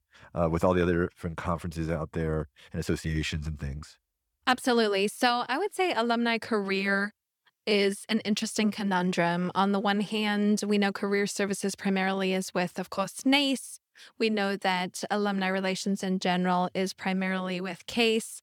with all the other different conferences out there and associations and things? Absolutely. So, I would say alumni career is an interesting conundrum. On the one hand, we know career services primarily is with, of course, NACE. We know that alumni relations in general is primarily with CASE.